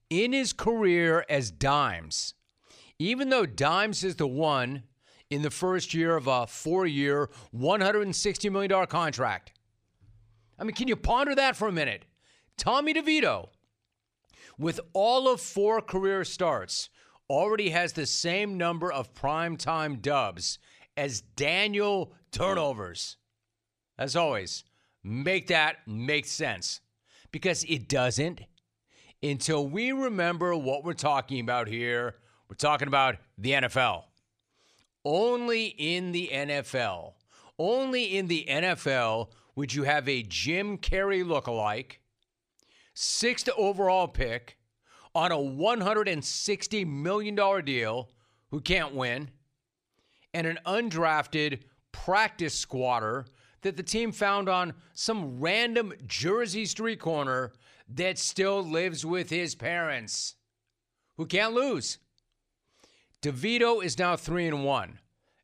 in his career as Dimes, even though Dimes is the one in the first year of a four year, $160 million contract. I mean, can you ponder that for a minute? Tommy DeVito. With all of four career starts, already has the same number of primetime dubs as Daniel Turnovers. As always, make that make sense because it doesn't until we remember what we're talking about here. We're talking about the NFL. Only in the NFL, only in the NFL would you have a Jim Carrey lookalike. Sixth overall pick on a $160 million deal who can't win and an undrafted practice squatter that the team found on some random Jersey street corner that still lives with his parents who can't lose. DeVito is now three and one